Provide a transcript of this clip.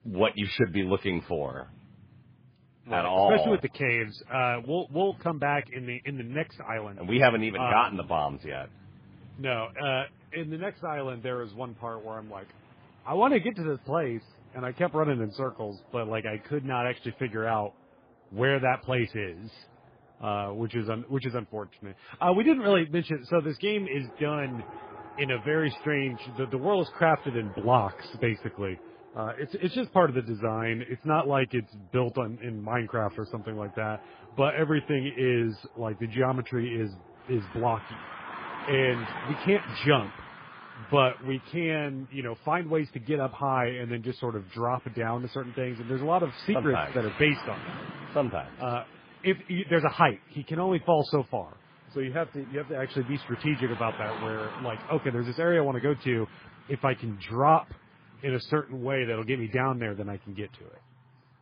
what you should be looking for Running, at especially all. with the caves. Uh, we'll we'll come back in the in the next island, and we haven't even gotten uh, the bombs yet. No, uh, in the next island, there is one part where I'm like, I want to get to this place, and I kept running in circles, but like I could not actually figure out where that place is, uh, which is un- which is unfortunate. Uh, we didn't really mention. So this game is done. In a very strange, the the world is crafted in blocks. Basically, uh, it's it's just part of the design. It's not like it's built on in Minecraft or something like that. But everything is like the geometry is is blocky, and we can't jump, but we can you know find ways to get up high and then just sort of drop down to certain things. And there's a lot of secrets Sometimes. that are based on that. Sometimes, uh, if you, there's a height, he can only mm-hmm. fall so far. So you have to you have to actually be strategic about that. Where like, okay, there's this area I want to go to. If I can drop in a certain way, that'll get me down there. Then I can get to it.